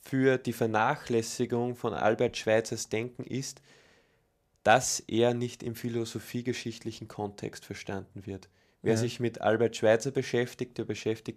für die Vernachlässigung von Albert Schweizers Denken ist, dass er nicht im philosophiegeschichtlichen Kontext verstanden wird. Wer ja. sich mit Albert Schweizer beschäftigt, der